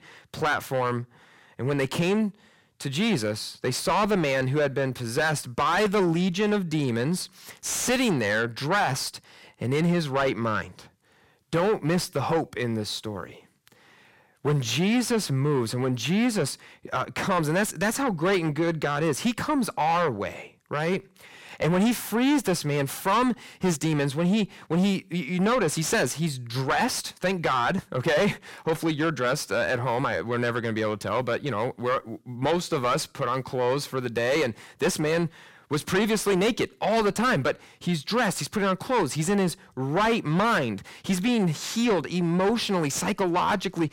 platform. And when they came to Jesus, they saw the man who had been possessed by the legion of demons sitting there, dressed and in his right mind. Don't miss the hope in this story. When Jesus moves and when Jesus uh, comes, and that's that's how great and good God is. He comes our way, right? And when He frees this man from his demons, when He when He you notice He says He's dressed. Thank God. Okay, hopefully you're dressed uh, at home. I, we're never going to be able to tell, but you know, we're, most of us put on clothes for the day, and this man was previously naked all the time but he's dressed he's putting on clothes he's in his right mind he's being healed emotionally psychologically